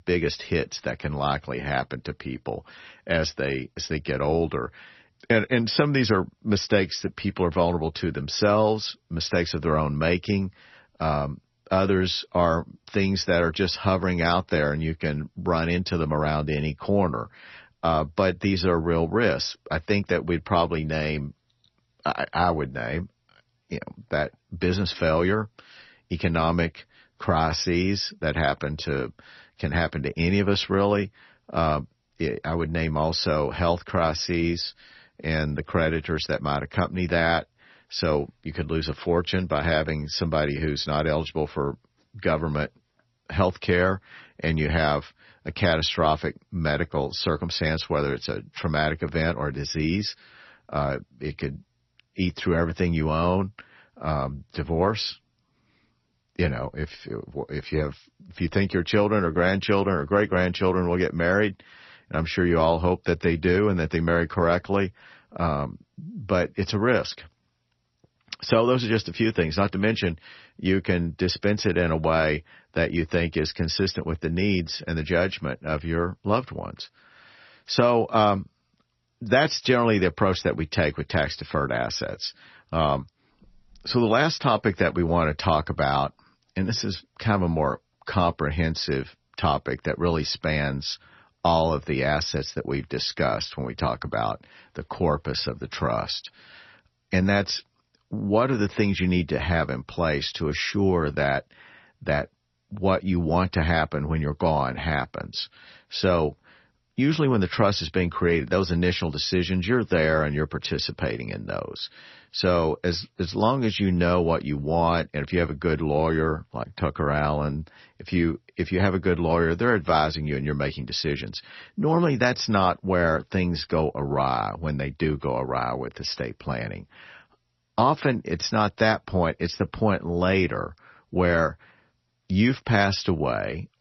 biggest hits that can likely happen to people as they as they get older? And, and some of these are mistakes that people are vulnerable to themselves, mistakes of their own making. Um, others are things that are just hovering out there, and you can run into them around any corner. Uh, but these are real risks. I think that we'd probably name—I I would name—that you know, that business failure, economic crises that happen to can happen to any of us. Really, uh, it, I would name also health crises. And the creditors that might accompany that, so you could lose a fortune by having somebody who's not eligible for government health care and you have a catastrophic medical circumstance, whether it's a traumatic event or a disease, uh, it could eat through everything you own. Um, divorce, you know, if if you have, if you think your children or grandchildren or great grandchildren will get married. And I'm sure you all hope that they do and that they marry correctly, um, but it's a risk. So, those are just a few things. Not to mention, you can dispense it in a way that you think is consistent with the needs and the judgment of your loved ones. So, um, that's generally the approach that we take with tax deferred assets. Um, so, the last topic that we want to talk about, and this is kind of a more comprehensive topic that really spans all of the assets that we've discussed when we talk about the corpus of the trust and that's what are the things you need to have in place to assure that that what you want to happen when you're gone happens so usually when the trust is being created those initial decisions you're there and you're participating in those so as as long as you know what you want and if you have a good lawyer like Tucker Allen if you if you have a good lawyer they're advising you and you're making decisions normally that's not where things go awry when they do go awry with estate planning often it's not that point it's the point later where you've passed away